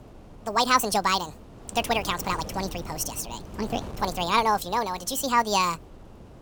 the White House and Joe Biden, their Twitter accounts put out like 23 posts yesterday. 23. 23. And I don't know if you know, Noah, did you see how the uh,